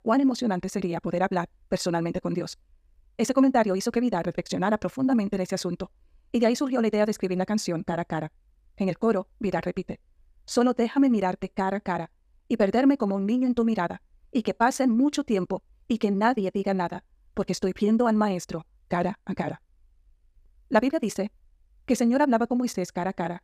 cuán emocionante sería poder hablar personalmente con Dios. Ese comentario hizo que Vidal reflexionara profundamente en ese asunto, y de ahí surgió la idea de escribir la canción Cara a Cara. En el coro Vidal repite: "Solo déjame mirarte cara a cara" y perderme como un niño en tu mirada, y que pasen mucho tiempo, y que nadie diga nada, porque estoy viendo al maestro cara a cara. La Biblia dice, que el Señor hablaba con Moisés cara a cara,